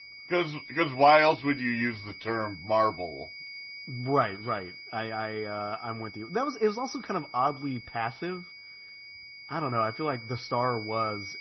Because, why else would you use the term marble? Right, right. I, I, uh, I'm with you. That was. It was also kind of oddly passive. I don't know. I feel like the star was